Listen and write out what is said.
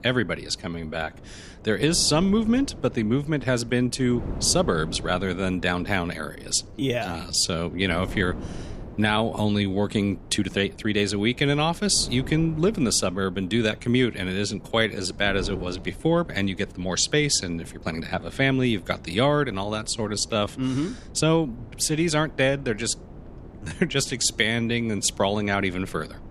Everybody is coming back. There is some movement, but the movement has been to suburbs rather than downtown areas. Yeah. Uh, so, you know, if you're now only working two to three, three days a week in an office, you can live in the suburb and do that commute. And it isn't quite as bad as it was before. And you get the more space. And if you're planning to have a family, you've got the yard and all that sort of stuff. Mm-hmm. So cities aren't dead. They're just. They're just expanding and sprawling out even further.